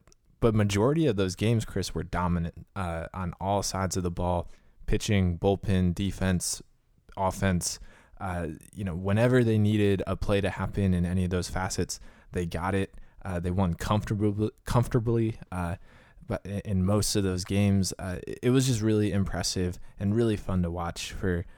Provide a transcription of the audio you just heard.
but majority of those games, Chris, were dominant uh, on all sides of the ball—pitching, bullpen, defense, offense. Uh, you know, whenever they needed a play to happen in any of those facets, they got it. Uh, they won comfortably, comfortably. Uh, but in most of those games, uh, it was just really impressive and really fun to watch for.